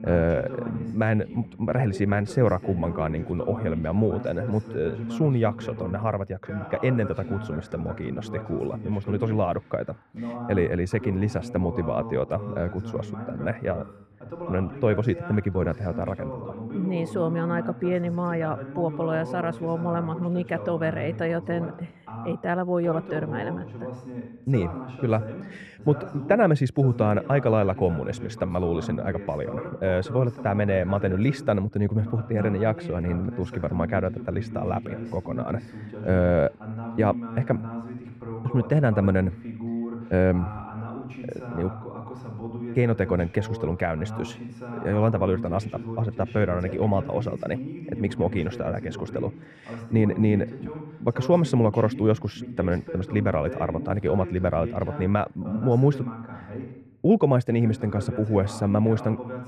Mm-hmm. Mä en, mä en seuraa kummankaan niin ohjelmia muuten, mutta sun jaksot on ne harvat jaksot, mitkä ennen tätä kutsumista mua kiinnosti kuulla. Minusta ne oli tosi laadukkaita. Eli, eli sekin lisästä motivaatiota kutsua sinut tänne. Ja Toivo siitä, että mekin voidaan tehdä jotain rakentavaa. Niin, Suomi on aika pieni maa ja Puopolo ja Sarasvoo on molemmat mun ikätovereita, joten ei täällä voi olla törmäilemättä. Niin, kyllä. Mutta tänään me siis puhutaan aika lailla kommunismista, mä luulisin, aika paljon. Se voi olla, että tämä menee, mä oon listan, mutta niin kuin me puhuttiin erinen jaksoa, niin me tuskin varmaan käydään tätä listaa läpi kokonaan. Ja ehkä, jos me nyt tehdään tämmöinen niin keinotekoinen keskustelun käynnistys, ja jollain tavalla yritän asettaa pöydän ainakin omalta osaltani, että miksi mua kiinnostaa tämä keskustelu, niin... niin vaikka Suomessa mulla korostuu joskus tämmöiset liberaalit arvot, ainakin omat liberaalit arvot, niin mä mua muistut ulkomaisten ihmisten kanssa puhuessa, mä muistan